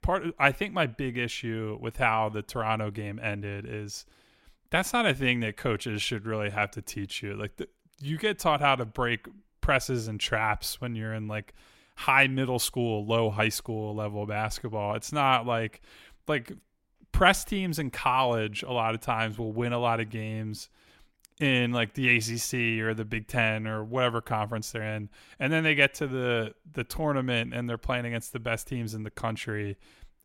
part of, i think my big issue with how the toronto game ended is that's not a thing that coaches should really have to teach you like the, you get taught how to break presses and traps when you're in like high middle school low high school level basketball it's not like like press teams in college a lot of times will win a lot of games in like the acc or the big ten or whatever conference they're in and then they get to the the tournament and they're playing against the best teams in the country